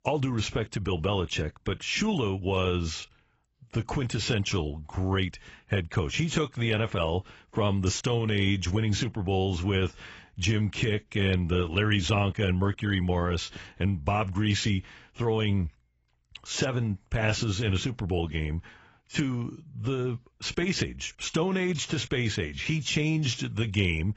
all due respect to Bill Belichick, but Shula was the quintessential great head coach. He took the NFL from the Stone Age winning Super Bowls with Jim Kick and uh, Larry Zonka and Mercury Morris and Bob Greasy throwing seven passes in a Super Bowl game. To the space age, Stone Age to Space Age. He changed the game.